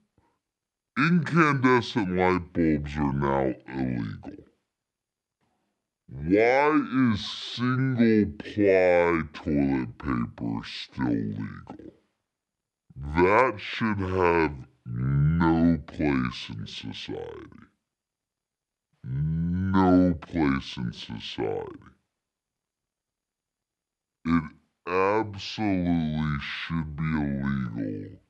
incandescent light bulbs are now illegal. Why is single ply toilet paper still legal? That should have no place in society. No place in society. It absolutely should be illegal